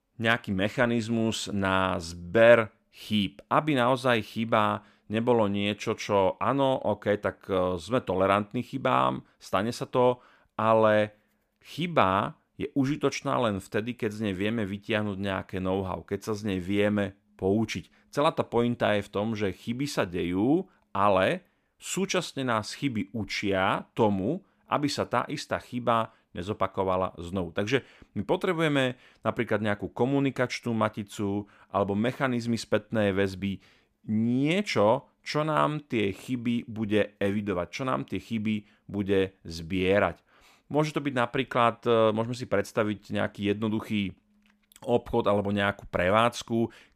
nejaký mechanizmus na zber chýb, aby naozaj chyba nebolo niečo, čo áno, OK, tak sme tolerantní chybám, stane sa to, ale chyba je užitočná len vtedy, keď z nej vieme vytiahnuť nejaké know-how, keď sa z nej vieme poučiť. Celá tá pointa je v tom, že chyby sa dejú, ale súčasne nás chyby učia tomu, aby sa tá istá chyba nezopakovala znovu. Takže my potrebujeme napríklad nejakú komunikačnú maticu alebo mechanizmy spätnej väzby niečo, čo nám tie chyby bude evidovať, čo nám tie chyby bude zbierať. Môže to byť napríklad, môžeme si predstaviť nejaký jednoduchý obchod alebo nejakú prevádzku,